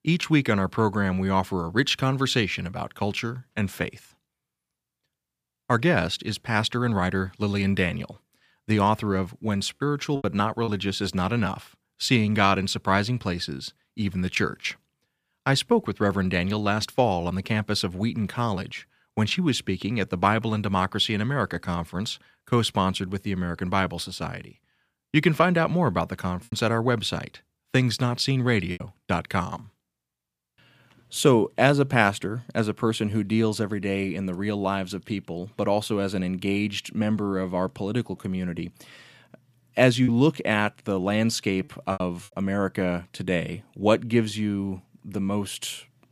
Each week on our program, we offer a rich conversation about culture and faith. Our guest is pastor and writer Lillian Daniel, the author of When Spiritual But Not Religious Is Not Enough: Seeing God in Surprising Places, Even the Church. I spoke with Reverend Daniel last fall on the campus of Wheaton College when she was speaking at the Bible and Democracy in America Conference, co-sponsored with the American Bible Society. You can find out more about the conference at our website, thingsnotseenradio.com. So, as a pastor, as a person who deals every day in the real lives of people, but also as an engaged member of our political community, as you look at the landscape of America today, what gives you the most